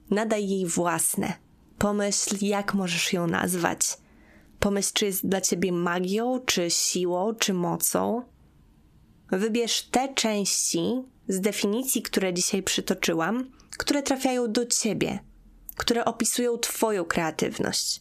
Nadaj jej własne. Pomyśl, jak możesz ją nazwać. Pomyśl, czy jest dla Ciebie magią, czy siłą, czy mocą. Wybierz te części z definicji, które dzisiaj przytoczyłam, które trafiają do Ciebie, które opisują Twoją kreatywność,